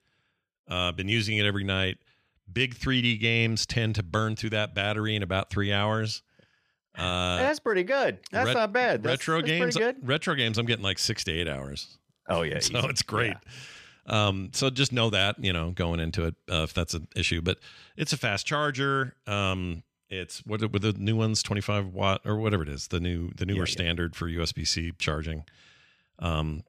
Uh, been using it every night. Big 3D games tend to burn through that battery in about three hours. Uh, hey, that's pretty good. That's ret- not bad. That's, retro games, good. retro games. I'm getting like six to eight hours. Oh yeah, So yeah. it's great. Yeah. Um, so just know that you know going into it uh, if that's an issue, but it's a fast charger. Um, it's what with the new ones, 25 watt or whatever it is. The new, the newer yeah, yeah. standard for USB-C charging. Um,